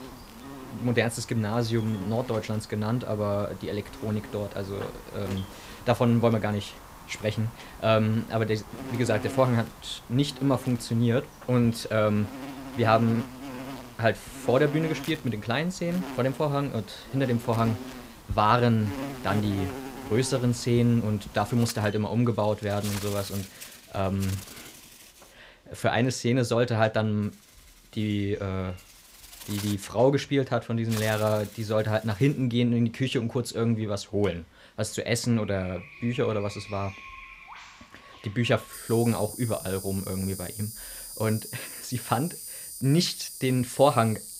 modernstes Gymnasium Norddeutschlands genannt, aber die Elektronik dort, also ähm, davon wollen wir gar nicht sprechen. Ähm, aber der, wie gesagt, der Vorhang hat nicht immer funktioniert und ähm, wir haben halt vor der Bühne gespielt mit den kleinen Szenen vor dem Vorhang und hinter dem Vorhang waren dann die größeren Szenen und dafür musste halt immer umgebaut werden und sowas. Und ähm, für eine Szene sollte halt dann die, äh, die die Frau gespielt hat von diesem Lehrer, die sollte halt nach hinten gehen in die Küche und kurz irgendwie was holen. Was zu essen oder Bücher oder was es war. Die Bücher flogen auch überall rum irgendwie bei ihm. Und sie fand nicht den